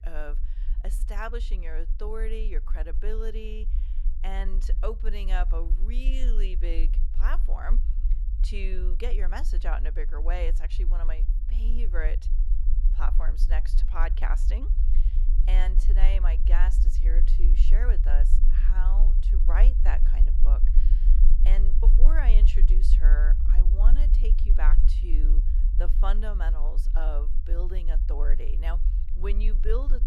of establishing your authority, your credibility. And opening up a really big platform to get your message out in a bigger way. It's actually one of my favorite platforms next to podcasting. And today, my guest is here to share with us how to write that kind of book. And before I introduce her, I want to take you back to. The fundamentals of building authority. Now, when you build